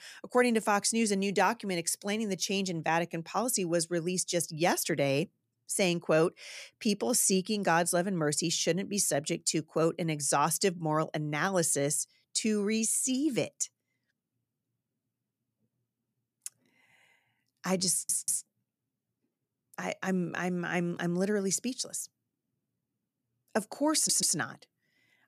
according to Fox News, a new document explaining the change in Vatican policy was released just yesterday saying quote, people seeking God's love and mercy shouldn't be subject to quote an exhaustive moral analysis to receive it I just I, I'm, I'm, I'm, I'm literally speechless of course not